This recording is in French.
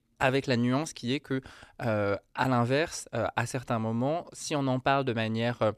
avec la nuance qui est que, euh, à l'inverse, euh, à certains moments, si on en parle de manière,